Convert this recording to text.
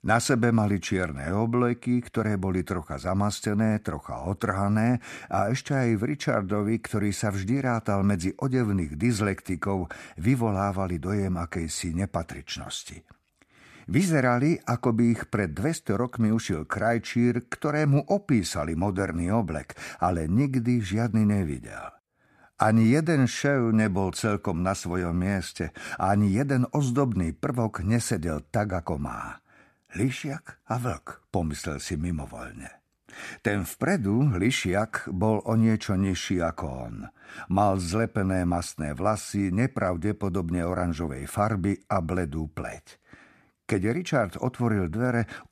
Na sebe mali čierne obleky, ktoré boli trocha zamastené, trocha otrhané a ešte aj v Richardovi, ktorý sa vždy rátal medzi odevných dyslektikov, vyvolávali dojem akejsi nepatričnosti. Vyzerali, ako by ich pred 200 rokmi ušil krajčír, ktorému opísali moderný oblek, ale nikdy žiadny nevidel. Ani jeden šev nebol celkom na svojom mieste, ani jeden ozdobný prvok nesedel tak, ako má. Lišiak a vlk, pomyslel si mimovoľne. Ten vpredu, lišiak, bol o niečo nižší ako on. Mal zlepené mastné vlasy, nepravdepodobne oranžovej farby a bledú pleť. Keď Richard otvoril dvere,